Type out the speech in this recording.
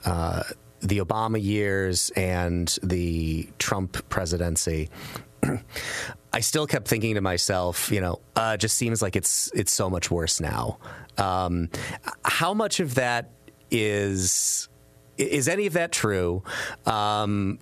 the Obama years and the Trump presidency, I still kept thinking to myself, you know, it uh, just seems like it's, it's so much worse now. Um how much of that is is any of that true? Um